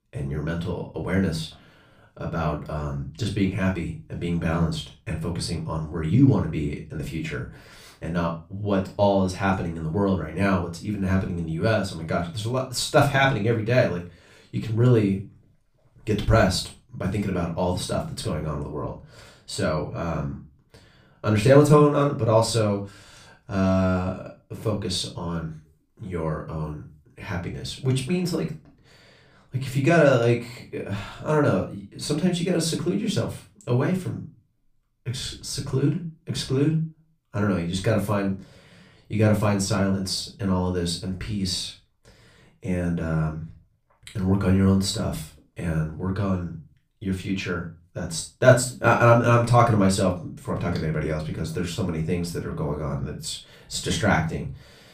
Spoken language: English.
and your mental awareness about um, just being happy and being balanced and focusing on where you want to be in the future and not what all is happening in the world right now, what's even happening in the US. Oh my gosh, there's a lot of stuff happening every day. Like you can really get depressed by thinking about all the stuff that's going on in the world. So um, understand what's going on, but also uh focus on your own happiness which means like like if you got to like i don't know sometimes you got to seclude yourself away from seclude exclude i don't know you just got to find you got to find silence in all of this and peace and um and work on your own stuff and work on your future that's that's uh, and, I'm, and I'm talking to myself before I'm talking to anybody else because there's so many things that are going on that's it's distracting,